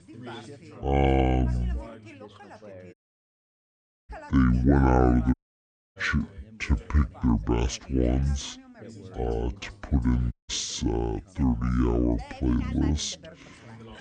um, they went out of their ch- to pick their best ones uh, to put in this thirty uh, hour playlist.